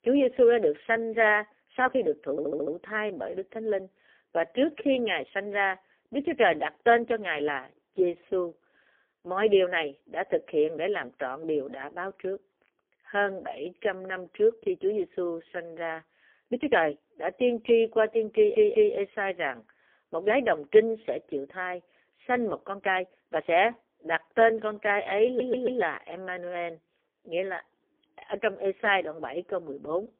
Chúa Giêsu đã được sanh ra sau khi được thụ thai bởi Đức Thánh Linh và trước khi Ngài sanh ra, Đức Chúa Trời đặt tên cho Ngài là Giêsu. Mọi điều này đã thực hiện để làm trọn điều đã báo trước. Hơn 700 năm trước khi Chúa Giêsu sanh ra, Đức Chúa Trời đã tiên tri qua tiên tri Esai rằng một gái đồng trinh sẽ chịu thai, sanh một con trai và sẽ đặt tên con trai ấy là Emmanuel, nghĩa là ở trong Esai đoạn 7 câu 14.